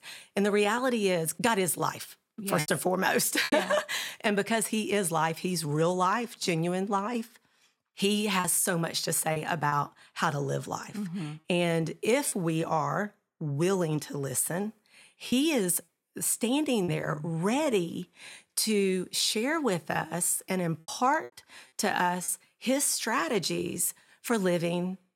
And the reality is, God is life. Yes. First and foremost. Yeah. and because he is life, he's real life, genuine life, he has so much to say about how to live life. Mm-hmm. And if we are willing to listen, he is standing there ready to share with us and impart to us his strategies for living